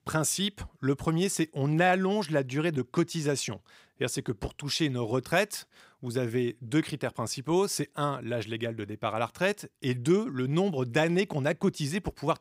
principes. Le premier, c'est on allonge la durée de cotisation. C'est-à-dire que pour toucher une retraite, vous avez deux critères principaux. C'est un, l'âge légal de départ à la retraite et deux, le nombre d'années qu'on a cotisé pour pouvoir